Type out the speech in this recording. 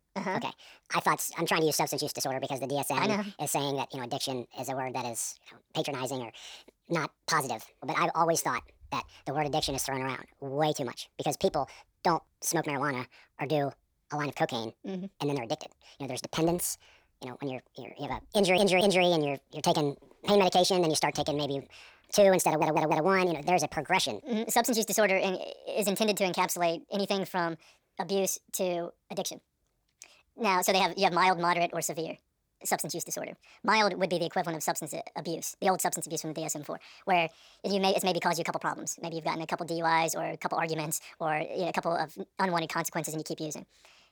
Uh-huh. Okay, I thought I'm trying to use substance use disorder because the DSM know. is saying that you know addiction is a word that is you know, patronizing or not positive. But I've always thought that the word addiction is thrown around way too much because people don't smoke marijuana or do a line of cocaine mm-hmm. and then they're addicted. You know, there's dependence, you know, when you're, you're you have a injury and you're you're taking pain medication then you start taking maybe two instead of one, you know, there's a progression. Mm-hmm. Substance use disorder in, is intended to encapsulate anything from abuse to addiction. Now, so they have you have mild, moderate, or severe substance use disorder. Mild would be the equivalent of substance abuse, the old substance abuse from the dsm four, where you may it's maybe caused you a couple problems, maybe you've gotten a couple DUIs or a couple arguments or you know, a couple of unwanted consequences, and you keep using.